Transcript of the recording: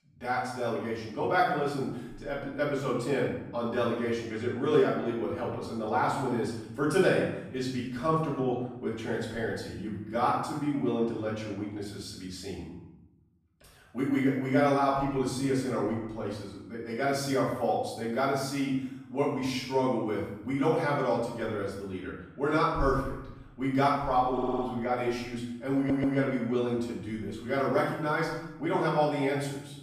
that's delegation go back and listen to ep- episode 10 on delegation because it really i believe would help us and the last one is for today is be comfortable with transparency you've got to be willing to let your weaknesses to be seen we, we, we got to allow people to see us in our weak places. They, they gotta see our faults. They've got to see what we struggle with. We don't have it all together as the leader. We're not perfect. We've got problems, we got issues, and we gotta be willing to do this. We gotta recognize we don't have all the answers.